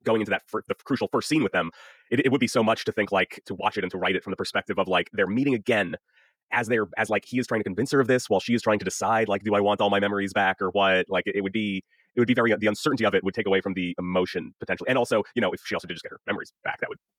going into that for the crucial first scene with them it, it would be so much to think like to watch it and to write it from the perspective of like they're meeting again as they're as like he is trying to convince her of this while she is trying to decide like do I want all my memories back or what like it, it would be it would be very uh, the uncertainty of it would take away from the emotion potentially and also you know if she also did just get her memories back that would